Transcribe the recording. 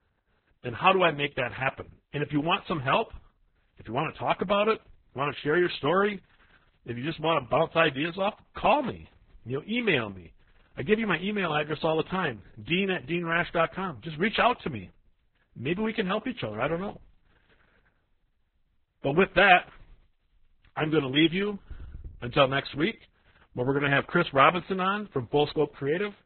And how do I make that happen? And if you want some help, if you want to talk about it. Want to share your story? If you just want to bounce ideas off, call me. You know, email me. I give you my email address all the time dean at deanrash.com. Just reach out to me. Maybe we can help each other. I don't know. But with that, I'm going to leave you until next week where we're going to have Chris Robinson on from Full Scope Creative.